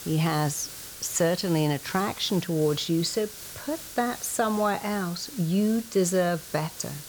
He has certainly an attraction towards you, so put that somewhere else. You deserve better.